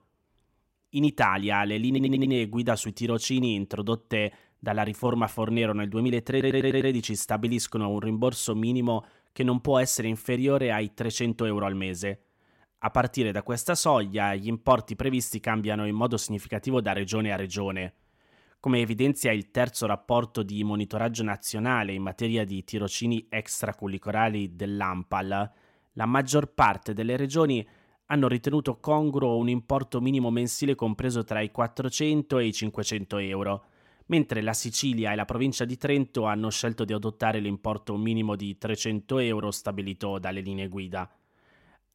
In Italia le linee guida sui tirocini introdotte dalla riforma Fornero nel 2013 stabiliscono un rimborso minimo che non può essere inferiore ai 300 euro al mese. A partire da questa soglia gli importi previsti cambiano in modo significativo da regione a regione. Come evidenzia il terzo rapporto di monitoraggio nazionale in materia di tirocini extracollicolari dell'AMPAL, la maggior parte delle regioni hanno ritenuto congruo un importo minimo mensile compreso tra i 400 e i 500 euro. Mentre la Sicilia e la provincia di Trento hanno scelto di adottare l'importo minimo di 300 euro stabilito dalle linee guida.